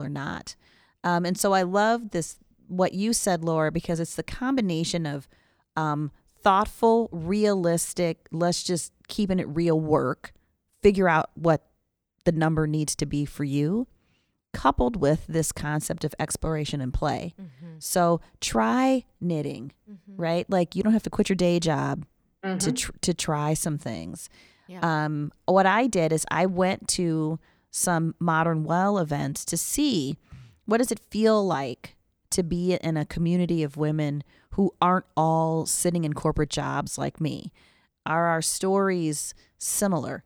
or not. Um, and so I love this what you said, Laura, because it's the combination of um, thoughtful, realistic. Let's just keeping it real. Work, figure out what the number needs to be for you. Coupled with this concept of exploration and play. Mm-hmm. So try knitting, mm-hmm. right? Like you don't have to quit your day job mm-hmm. to tr- to try some things. Yeah. Um, what I did is I went to some Modern Well events to see. What does it feel like to be in a community of women who aren't all sitting in corporate jobs like me? Are our stories similar?